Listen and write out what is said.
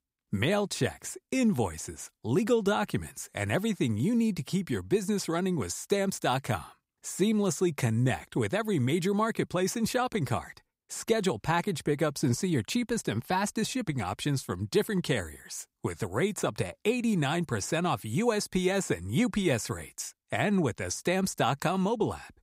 Mail checks, invoices, legal documents, and everything you need to keep your business running with Stamps.com seamlessly connect with every major marketplace and shopping cart. Schedule package pickups and see your cheapest and fastest shipping options from different carriers. With rates up to 89% off USPS and UPS rates. And with the Stamps.com mobile app,